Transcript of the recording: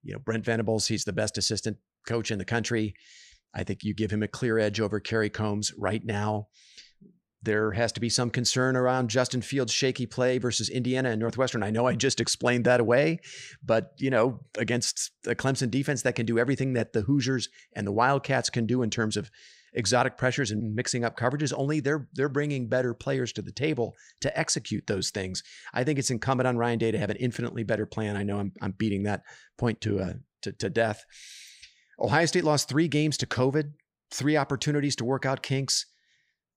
You know, Brent Venables—he's the best assistant coach in the country. I think you give him a clear edge over Kerry Combs right now. There has to be some concern around Justin Fields' shaky play versus Indiana and Northwestern. I know I just explained that away, but you know, against a Clemson defense that can do everything that the Hoosiers and the Wildcats can do in terms of. Exotic pressures and mixing up coverages, only they're, they're bringing better players to the table to execute those things. I think it's incumbent on Ryan Day to have an infinitely better plan. I know I'm, I'm beating that point to, uh, to, to death. Ohio State lost three games to COVID, three opportunities to work out kinks,